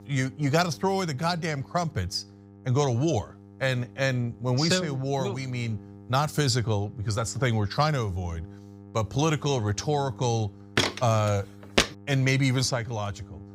You, you got to throw away the goddamn crumpets and go to war and and when we so say war we'll, we mean not physical because that's the thing we're trying to avoid but political rhetorical uh, and maybe even psychological